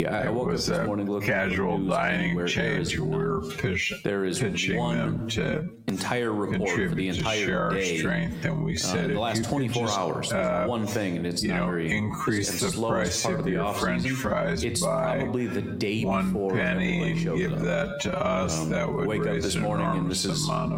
it was a casual dining change and we were pish, pitching them to contribute to share our strength and we said if you could just uh you know increase the price of your french fries by one penny and give that to us that would raise an enormous amount